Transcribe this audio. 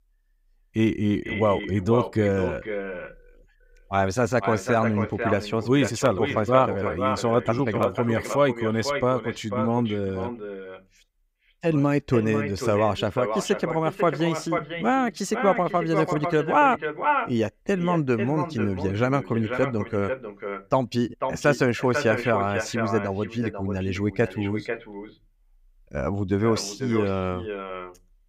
Et, et waouh Et donc. Euh, ouais, ça, ça concerne une population. C'est oui, c'est ça le faire Ils sont toujours pour la première fois. Ils ne connaissent pas quand tu demandes. Euh, Elle m'a étonné de savoir à chaque fois Qui c'est qui la première fois vient ici ah, Qui c'est qui la première fois vient d'un comedy club ça. ah il y a tellement de monde qui ne vient jamais en community club donc euh, tant pis et ça c'est un choix aussi à faire hein, si vous êtes dans votre ville et que vous n'allez jouer qu'à Toulouse euh, vous devez aussi euh,